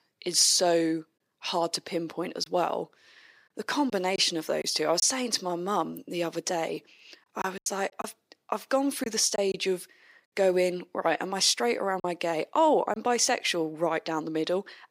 is so hard to pinpoint as well. The combination of those two, I was saying to my mum the other day, I was like, I've, I've gone through the stage of going, right, am I straight or am I gay? Oh, I'm bisexual right down the middle.